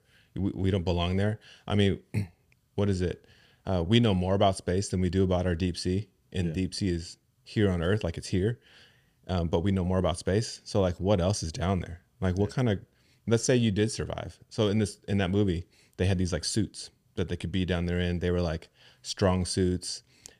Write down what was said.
we, we don't belong there. I mean, what is it? Uh, we know more about space than we do about our deep sea, and yeah. deep sea is here on Earth, like it's here, um, but we know more about space. So, like, what else is down there? Like, what kind of, let's say you did survive. So, in this, in that movie, they had these like suits that they could be down there in they were like strong suits